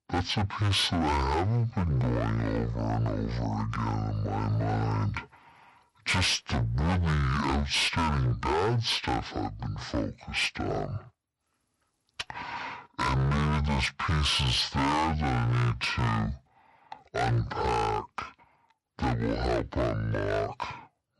that's a piece that i haven't been going over and over again in my mind just the really outstanding bad stuff i've been focused on and maybe there's pieces there that i need to unpack that will help unlock